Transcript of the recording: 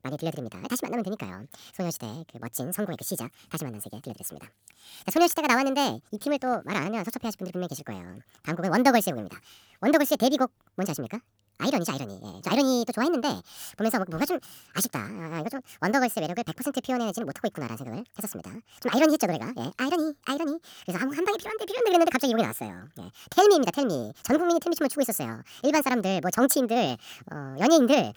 많이 들려드립니다. 다시 만나면 되니까요. 소녀시대의 그 멋진 성공의 그 시작, 다시 만난 세계 들려드렸습니다. 자, 소녀시대가 나왔는데, 이 팀을 또 말을 안 하면 섭섭해하실 분들이 분명히 계실 거예요. 다음 곡은 원더걸스의 곡입니다. 원더걸스의 데뷔곡 뭔지 아십니까? 아이러니죠 아이러니. 예, 저 아이러니 또 좋아했는데 보면서 뭐, 뭐가 좀 아쉽다. 아, 이거 좀 원더걸스의 매력을 100% 표현해내지는 못하고 있구나라는 생각을 했었습니다. 좀 아이러니했죠 노래가. 예, 아이러니. 아이러니. 그래서, 아 이러니 뭐 그래서 아무 한방에 필요한데 필요한데 그랬는데 갑자기 이 곡이 나왔어요. 예. 텔미입니다. 텔미. 전국민이 텔미춤을 추고 있었어요. 일반 사람들, 뭐 정치인들, 어, 연예인들,